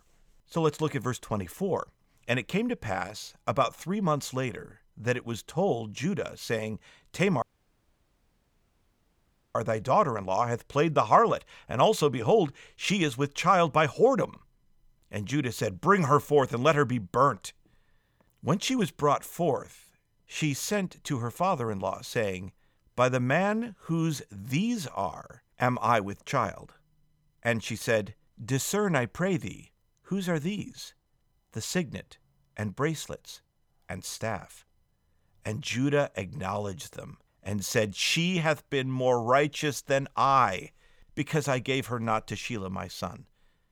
So let's look at verse 24. And it came to pass about three months later. That it was told Judah, saying, Tamar thy daughter in law hath played the harlot, and also, behold, she is with child by whoredom. And Judah said, Bring her forth, and let her be burnt. When she was brought forth, she sent to her father in law, saying, By the man whose these are, am I with child. And she said, Discern, I pray thee, whose are these the signet, and bracelets, and staff. And Judah acknowledged them and said, She hath been more righteous than I, because I gave her not to Shelah, my son.